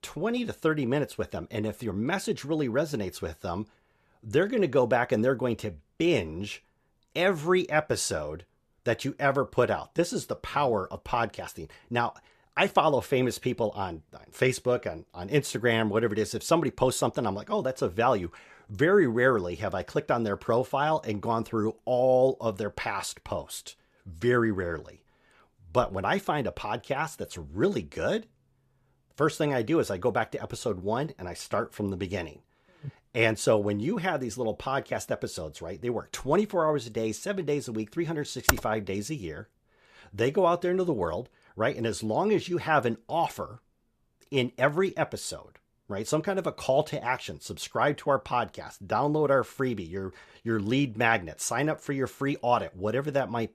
20 to 30 minutes with them and if your message really resonates with them they're going to go back and they're going to binge every episode that you ever put out this is the power of podcasting now i follow famous people on facebook on, on instagram whatever it is if somebody posts something i'm like oh that's a value very rarely have i clicked on their profile and gone through all of their past posts very rarely but when i find a podcast that's really good first thing i do is i go back to episode 1 and i start from the beginning and so when you have these little podcast episodes right they work 24 hours a day 7 days a week 365 days a year they go out there into the world right and as long as you have an offer in every episode right some kind of a call to action subscribe to our podcast download our freebie your your lead magnet sign up for your free audit whatever that might